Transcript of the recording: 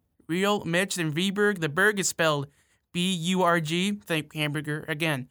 and VBurg. The berg is spelled B-U-R-G. Thank you, Hamburger. Again,